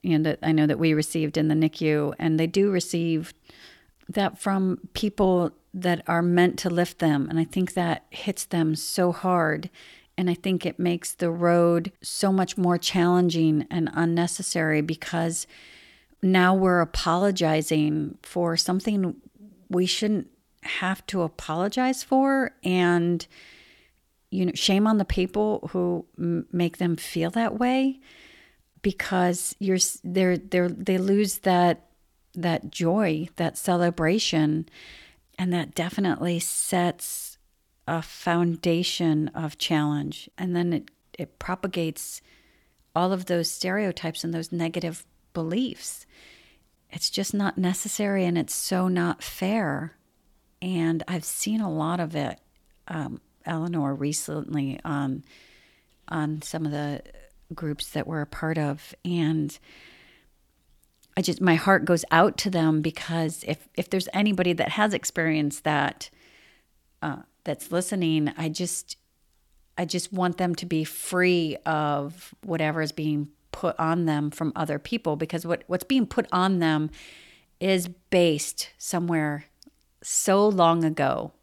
you know, that I know that we received in the NICU, and they do receive that from people that are meant to lift them and i think that hits them so hard and i think it makes the road so much more challenging and unnecessary because now we're apologizing for something we shouldn't have to apologize for and you know shame on the people who m- make them feel that way because you're they're, they're they lose that that joy that celebration and that definitely sets a foundation of challenge and then it, it propagates all of those stereotypes and those negative beliefs it's just not necessary and it's so not fair and i've seen a lot of it um, eleanor recently on, on some of the groups that we're a part of and I just my heart goes out to them because if if there's anybody that has experienced that uh that's listening I just I just want them to be free of whatever is being put on them from other people because what what's being put on them is based somewhere so long ago